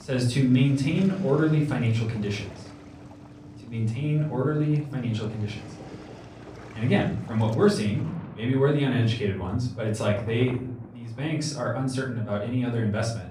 says to maintain orderly financial conditions, to maintain orderly financial conditions. And again, from what we're seeing, maybe we're the uneducated ones, but it's like they these banks are uncertain about any other investment.